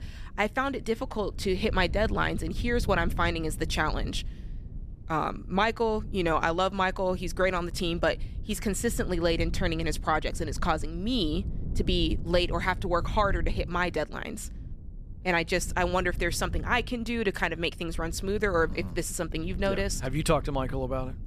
i found it difficult to hit my deadlines and here's what i'm finding is the challenge um, Michael, you know I love Michael. He's great on the team, but he's consistently late in turning in his projects, and it's causing me to be late or have to work harder to hit my deadlines. And I just I wonder if there's something I can do to kind of make things run smoother, or mm-hmm. if this is something you've noticed. Yeah. Have you talked to Michael about it?